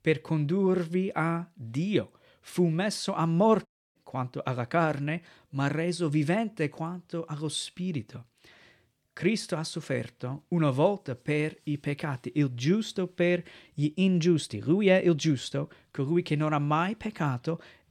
per condurvi a Dio, fu messo a morte quanto alla carne, ma reso vivente quanto allo spirito. Cristo ha sofferto una volta per i peccati, il giusto per gli ingiusti. Lui è il giusto, colui che non ha mai peccato.